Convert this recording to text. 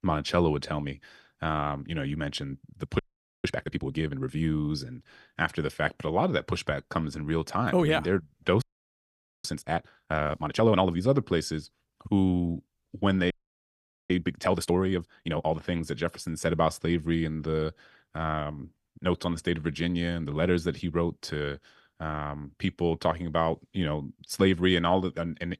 Monticello would tell me, um, you know, you mentioned the pushback that people would give in reviews and after the fact, but a lot of that pushback comes in real time. Oh yeah, I mean, they're docents at uh, Monticello and all of these other places who, when they be- tell the story of you know all the things that Jefferson said about slavery and the um, Notes on the State of Virginia and the letters that he wrote to um people talking about you know slavery and all the and